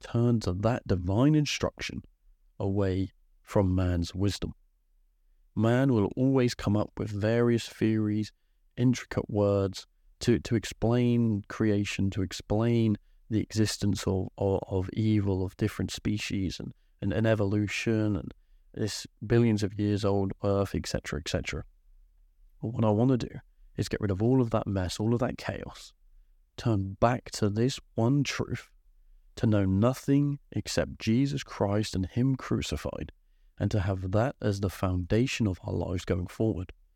turn to that divine instruction away from man's wisdom. Man will always come up with various theories, intricate words to, to explain creation, to explain. The existence of, of evil of different species and, and, and evolution and this billions of years old earth, etc. etc. But what I want to do is get rid of all of that mess, all of that chaos, turn back to this one truth, to know nothing except Jesus Christ and Him crucified, and to have that as the foundation of our lives going forward.